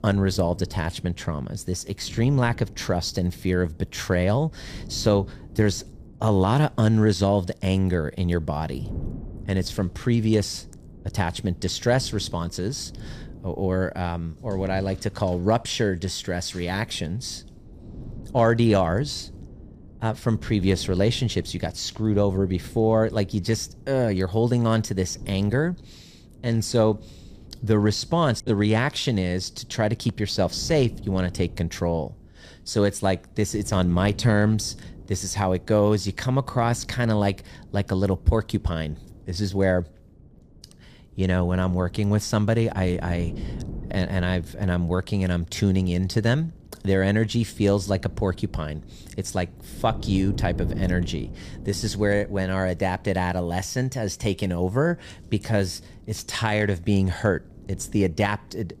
unresolved attachment traumas, this extreme lack of trust and fear of betrayal. So there's a lot of unresolved anger in your body, and it's from previous attachment distress responses, or um, or what I like to call rupture distress reactions (RDRs) uh, from previous relationships. You got screwed over before, like you just uh, you're holding on to this anger, and so. The response, the reaction is to try to keep yourself safe. You want to take control, so it's like this: it's on my terms. This is how it goes. You come across kind of like like a little porcupine. This is where you know when I'm working with somebody, I, I and, and I've, and I'm working and I'm tuning into them. Their energy feels like a porcupine. It's like fuck you type of energy. This is where, when our adapted adolescent has taken over because it's tired of being hurt. It's the adapted